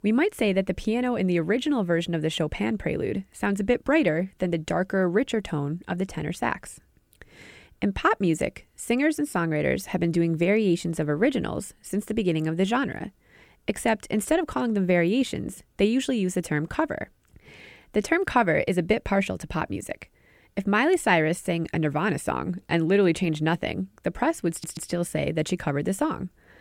We might say that the piano in the original version of the Chopin Prelude sounds a bit brighter than the darker, richer tone of the tenor sax. In pop music, singers and songwriters have been doing variations of originals since the beginning of the genre. Except instead of calling them variations, they usually use the term cover. The term cover is a bit partial to pop music. If Miley Cyrus sang a Nirvana song and literally changed nothing, the press would still say that she covered the song.